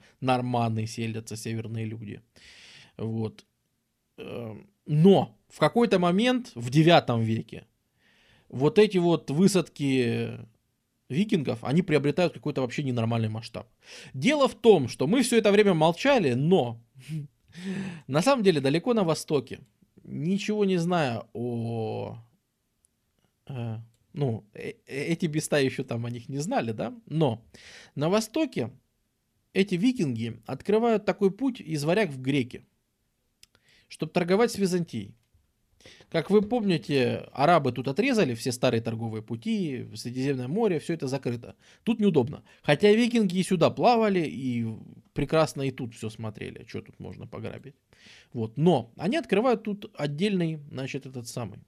норманы селятся, северные люди. Вот. Но в какой-то момент, в 9 веке, вот эти вот высадки викингов, они приобретают какой-то вообще ненормальный масштаб. Дело в том, что мы все это время молчали, но на самом деле далеко на востоке, ничего не знаю о... Ну, эти беста еще там о них не знали, да? Но на Востоке эти викинги открывают такой путь из варяг в греки, чтобы торговать с Византией. Как вы помните, арабы тут отрезали все старые торговые пути, Средиземное море, все это закрыто. Тут неудобно. Хотя викинги и сюда плавали, и прекрасно и тут все смотрели, что тут можно пограбить. Вот. Но они открывают тут отдельный, значит, этот самый